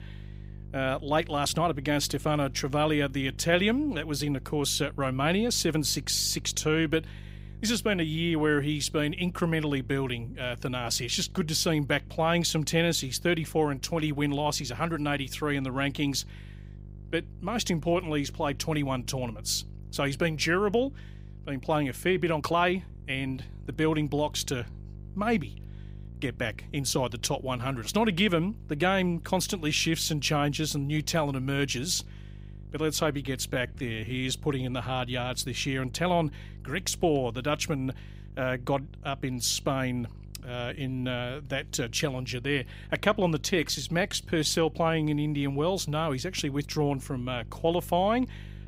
late last night. up against Stefano Travaglia, the Italian. That was in, of course, at uh, Romania, 7662. But this has been a year where he's been incrementally building uh, Thanasi. It's just good to see him back playing some tennis. He's thirty-four and twenty win-loss. He's one hundred and eighty-three in the rankings, but most importantly, he's played twenty-one tournaments. So he's been durable, been playing a fair bit on clay, and the building blocks to maybe get back inside the top one hundred. It's not a given. The game constantly shifts and changes, and new talent emerges. But let's hope he gets back there. He is putting in the hard yards this year. And Talon Griekspoor, the Dutchman, uh, got up in Spain uh, in uh, that uh, challenger there. A couple on the text is Max Purcell playing in Indian Wells. No, he's actually withdrawn from uh, qualifying.